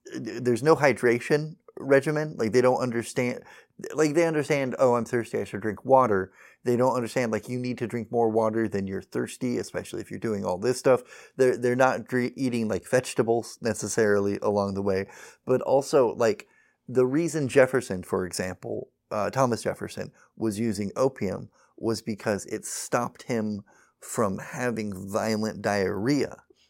There's no hydration. Regimen, like they don't understand, like they understand, oh, I'm thirsty, I should drink water. They don't understand, like, you need to drink more water than you're thirsty, especially if you're doing all this stuff. They're, they're not re- eating like vegetables necessarily along the way. But also, like, the reason Jefferson, for example, uh, Thomas Jefferson was using opium was because it stopped him from having violent diarrhea